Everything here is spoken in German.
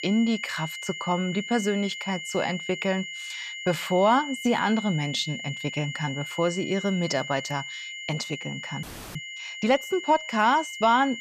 in die Kraft zu kommen, die Persönlichkeit zu entwickeln, bevor sie andere Menschen entwickeln kann, bevor sie ihre Mitarbeiter entwickeln kann. Die letzten Podcasts waren